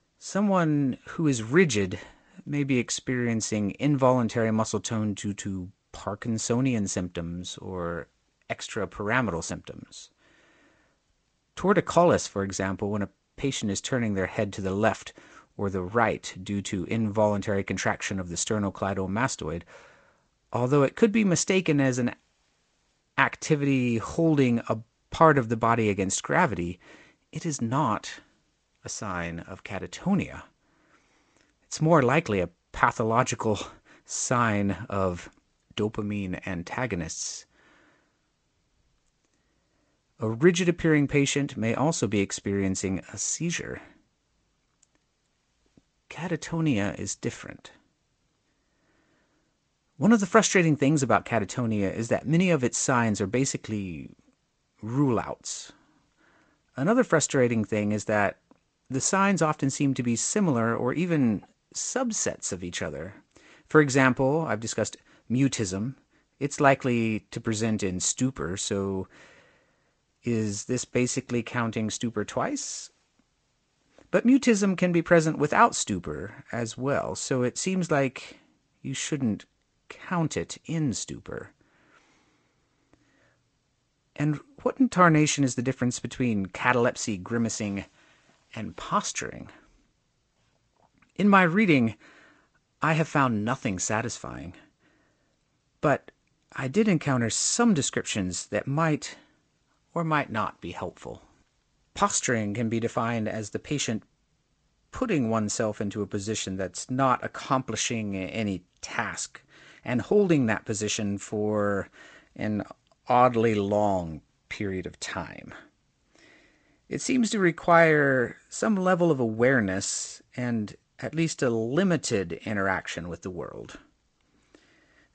Someone who is rigid may be experiencing involuntary muscle tone due to parkinsonian symptoms or extrapyramidal symptoms. Torticollis, for example, when a patient is turning their head to the left, or the right due to involuntary contraction of the sternocleidomastoid, although it could be mistaken as an activity holding a part of the body against gravity, it is not a sign of catatonia. It's more likely a pathological sign of dopamine antagonists. A rigid appearing patient may also be experiencing a seizure. Catatonia is different. One of the frustrating things about catatonia is that many of its signs are basically rule outs. Another frustrating thing is that the signs often seem to be similar or even subsets of each other. For example, I've discussed mutism. It's likely to present in stupor, so is this basically counting stupor twice? But mutism can be present without stupor as well, so it seems like you shouldn't count it in stupor. And what in tarnation is the difference between catalepsy, grimacing, and posturing? In my reading, I have found nothing satisfying, but I did encounter some descriptions that might or might not be helpful. Posturing can be defined as the patient putting oneself into a position that's not accomplishing any task and holding that position for an oddly long period of time. It seems to require some level of awareness and at least a limited interaction with the world.